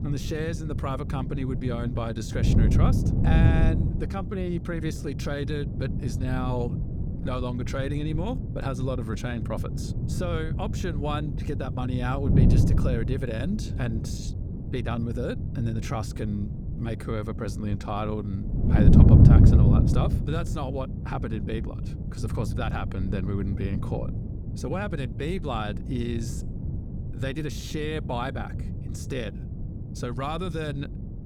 and the shares in the private company would be owned by a discretionary trust. And the company previously traded, but is now. No longer trading anymore, but has a lot of retained profits. So option one to get that money out would be just declare a dividend and be done with it. And then the trust can make whoever presently entitled and pay the top-up tax and all that stuff. But that's not what happened in B Blood. Because of course if that happened, then we wouldn't be in court. So what happened in B Blood is they did a share buyback instead. So rather than